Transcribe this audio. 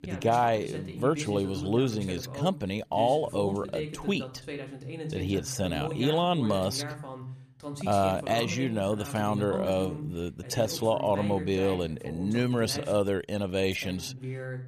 but the guy virtually was losing his company all over a tweet that he had sent out. Elon Musk, uh, as you know, the founder of the, the Tesla automobile and, and numerous other innovations.